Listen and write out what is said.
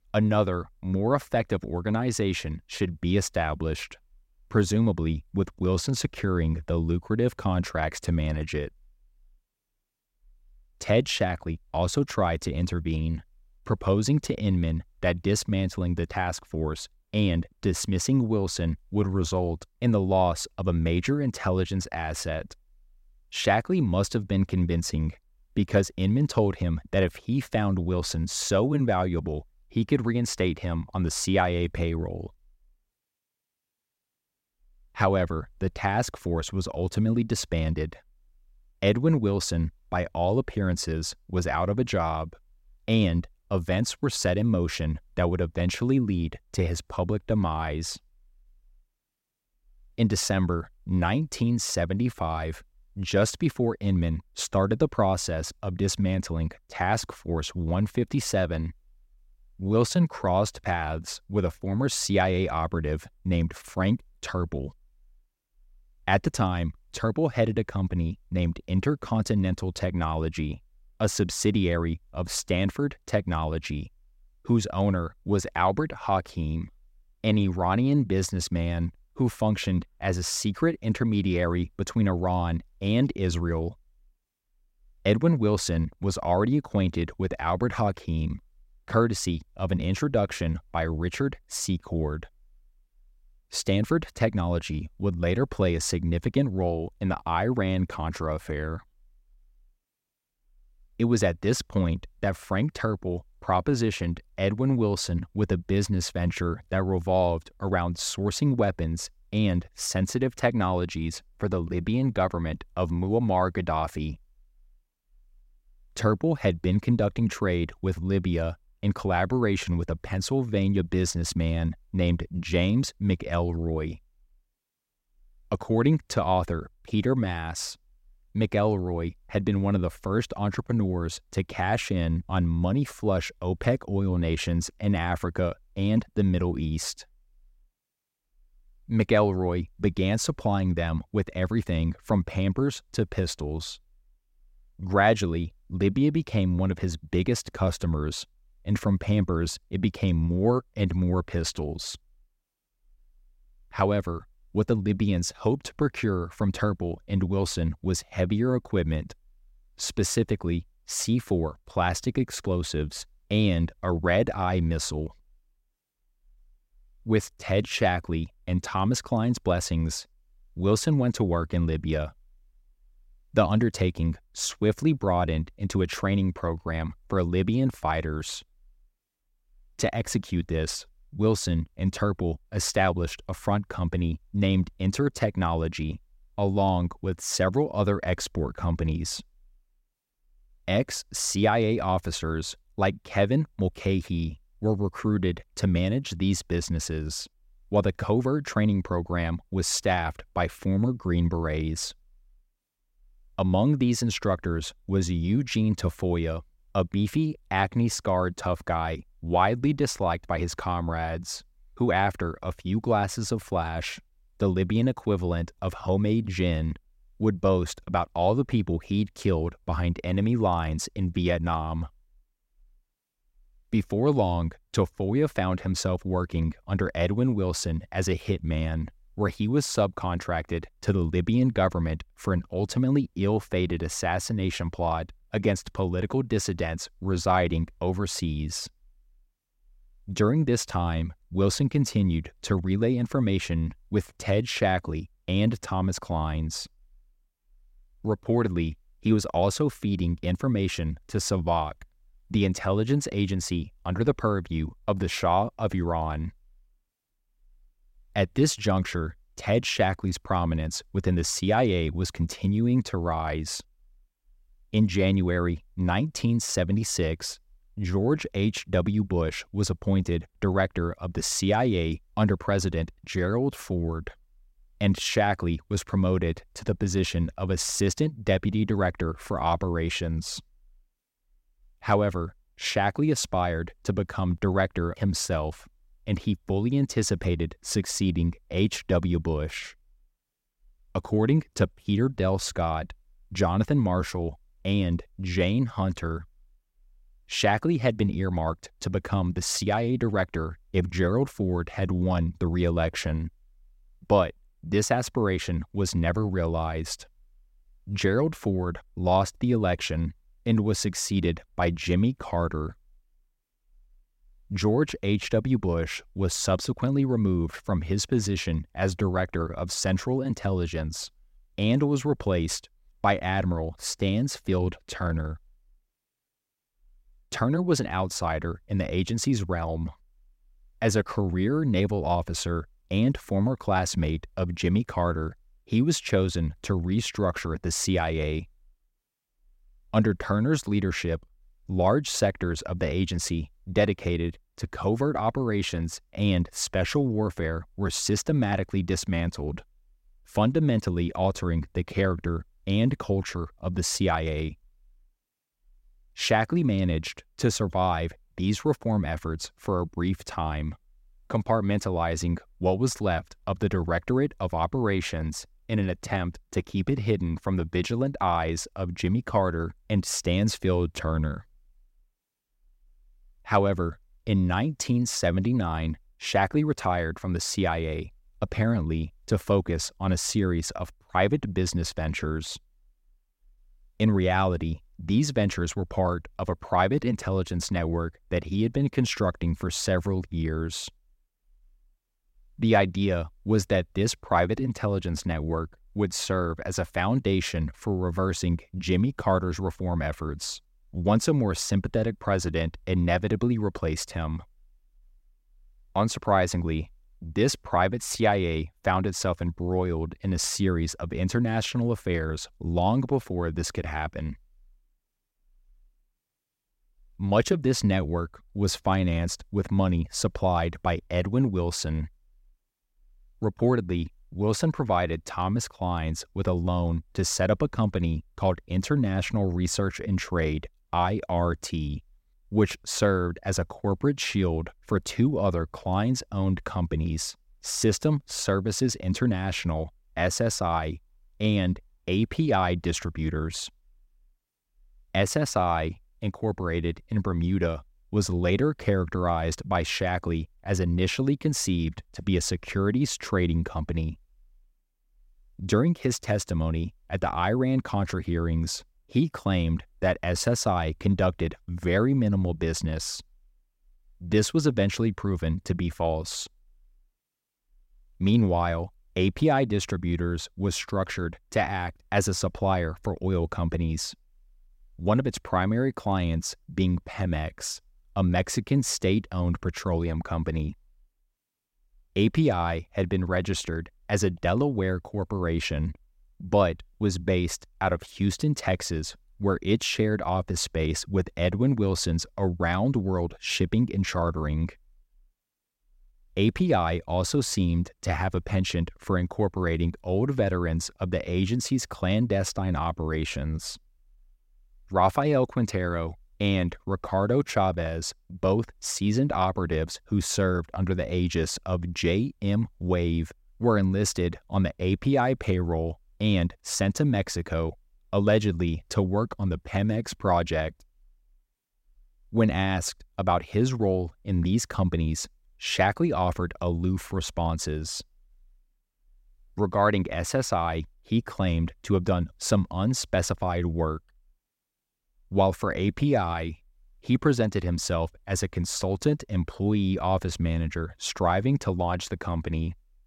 another, more effective organization should be established, presumably with Wilson securing the lucrative contracts to manage it. Ted Shackley also tried to intervene, proposing to Inman that dismantling the task force and dismissing Wilson would result in the loss of a major intelligence asset. Shackley must have been convincing. Because Inman told him that if he found Wilson so invaluable, he could reinstate him on the CIA payroll. However, the task force was ultimately disbanded. Edwin Wilson, by all appearances, was out of a job, and events were set in motion that would eventually lead to his public demise. In December 1975, just before Inman started the process of dismantling Task Force 157, Wilson crossed paths with a former CIA operative named Frank Turbull. At the time, Turbull headed a company named Intercontinental Technology, a subsidiary of Stanford Technology, whose owner was Albert Hakim, an Iranian businessman who functioned as a secret intermediary between Iran and and Israel. Edwin Wilson was already acquainted with Albert Hakim, courtesy of an introduction by Richard Secord. Stanford technology would later play a significant role in the Iran-Contra affair. It was at this point that Frank Turpel propositioned Edwin Wilson with a business venture that revolved around sourcing weapons and sensitive technologies for the Libyan government of Muammar Gaddafi. Turpel had been conducting trade with Libya in collaboration with a Pennsylvania businessman named James McElroy. According to author Peter Mass, McElroy had been one of the first entrepreneurs to cash in on money-flush OPEC oil nations in Africa and the Middle East. McElroy began supplying them with everything from pampers to pistols. Gradually, Libya became one of his biggest customers, and from pampers it became more and more pistols. However, what the Libyans hoped to procure from Turple and Wilson was heavier equipment, specifically C 4 plastic explosives and a red eye missile. With Ted Shackley and Thomas Klein's blessings, Wilson went to work in Libya. The undertaking swiftly broadened into a training program for Libyan fighters. To execute this, Wilson and Turpel established a front company named Intertechnology, along with several other export companies. Ex-CIA officers like Kevin Mulcahy were recruited to manage these businesses while the covert training program was staffed by former green berets among these instructors was eugene tofoya a beefy acne-scarred tough guy widely disliked by his comrades who after a few glasses of flash the libyan equivalent of homemade gin would boast about all the people he'd killed behind enemy lines in vietnam before long Tofoya found himself working under Edwin Wilson as a hitman where he was subcontracted to the Libyan government for an ultimately ill-fated assassination plot against political dissidents residing overseas during this time Wilson continued to relay information with Ted Shackley and Thomas Kleins. reportedly he was also feeding information to Savak, the intelligence agency under the purview of the Shah of Iran. At this juncture, Ted Shackley's prominence within the CIA was continuing to rise. In January 1976, George H. W. Bush was appointed Director of the CIA under President Gerald Ford, and Shackley was promoted to the position of Assistant Deputy Director for Operations. However, Shackley aspired to become director himself, and he fully anticipated succeeding HW. Bush. According to Peter Dell Scott, Jonathan Marshall, and Jane Hunter, Shackley had been earmarked to become the CIA director if Gerald Ford had won the re-election. But this aspiration was never realized. Gerald Ford lost the election, and was succeeded by jimmy carter george h w bush was subsequently removed from his position as director of central intelligence and was replaced by admiral stansfield turner turner was an outsider in the agency's realm as a career naval officer and former classmate of jimmy carter he was chosen to restructure the cia. Under Turner's leadership, large sectors of the agency dedicated to covert operations and special warfare were systematically dismantled, fundamentally altering the character and culture of the CIA. Shackley managed to survive these reform efforts for a brief time, compartmentalizing what was left of the Directorate of Operations. In an attempt to keep it hidden from the vigilant eyes of Jimmy Carter and Stansfield Turner. However, in 1979, Shackley retired from the CIA, apparently to focus on a series of private business ventures. In reality, these ventures were part of a private intelligence network that he had been constructing for several years. The idea was that this private intelligence network would serve as a foundation for reversing Jimmy Carter's reform efforts, once a more sympathetic president inevitably replaced him. Unsurprisingly, this private CIA found itself embroiled in a series of international affairs long before this could happen. Much of this network was financed with money supplied by Edwin Wilson. Reportedly, Wilson provided Thomas Klein's with a loan to set up a company called International Research and Trade (IRT), which served as a corporate shield for two other Klein's owned companies, System Services International (SSI) and API Distributors (SSI) incorporated in Bermuda. Was later characterized by Shackley as initially conceived to be a securities trading company. During his testimony at the Iran Contra hearings, he claimed that SSI conducted very minimal business. This was eventually proven to be false. Meanwhile, API Distributors was structured to act as a supplier for oil companies, one of its primary clients being Pemex. A Mexican state owned petroleum company. API had been registered as a Delaware corporation, but was based out of Houston, Texas, where it shared office space with Edwin Wilson's around world shipping and chartering. API also seemed to have a penchant for incorporating old veterans of the agency's clandestine operations. Rafael Quintero. And Ricardo Chavez, both seasoned operatives who served under the aegis of J.M. Wave, were enlisted on the API payroll and sent to Mexico, allegedly to work on the Pemex project. When asked about his role in these companies, Shackley offered aloof responses. Regarding SSI, he claimed to have done some unspecified work. While for API, he presented himself as a consultant employee office manager striving to launch the company.